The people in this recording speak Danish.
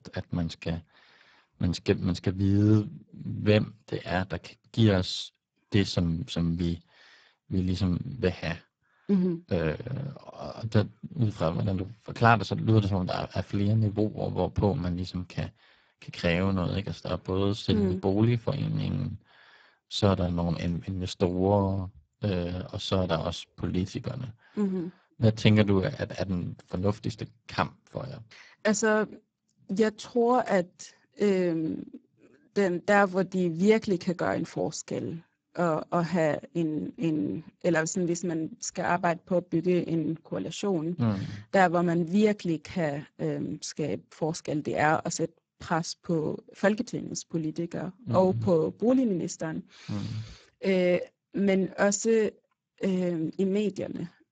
at, man, skal, man, skal, man skal vide, hvem det er, der kan give os det, som, som vi, vi, ligesom vil have. Mm-hmm. Øh, og der, ud fra, hvordan du forklarer det, så lyder det som, om der er flere niveauer, hvorpå man ligesom kan, kan kræve noget. Ikke? Altså der er både selve mm-hmm. boligforeningen, så er der nogle investorer, øh, og så er der også politikerne. Mm-hmm. Hvad tænker du at er den fornuftigste kamp for jer? Altså, jeg tror at øh, den der hvor de virkelig kan gøre en forskel og, og have en, en eller sådan hvis man skal arbejde på at bygge en koalition, mm. der hvor man virkelig kan øh, skabe forskel, det er at sætte pres på Folketingets politikere mm. og på boligministeren, mm. øh, men også øh, i medierne.